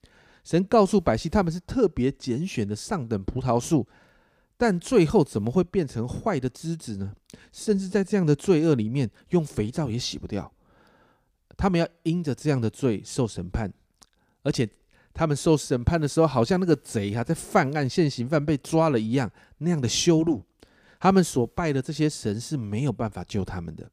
神告诉百姓，他们是特别拣选的上等葡萄树，但最后怎么会变成坏的枝子呢？甚至在这样的罪恶里面，用肥皂也洗不掉。他们要因着这样的罪受审判，而且他们受审判的时候，好像那个贼啊，在犯案，现行犯被抓了一样那样的羞辱。他们所拜的这些神是没有办法救他们的